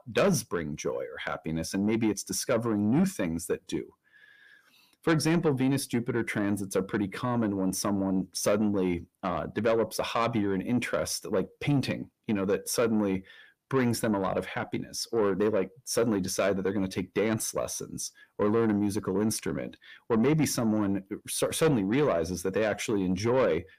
does bring joy or happiness and maybe it's discovering new things that do for example, Venus Jupiter transits are pretty common when someone suddenly uh, develops a hobby or an interest, like painting, you know, that suddenly brings them a lot of happiness, or they like suddenly decide that they're going to take dance lessons or learn a musical instrument, or maybe someone so- suddenly realizes that they actually enjoy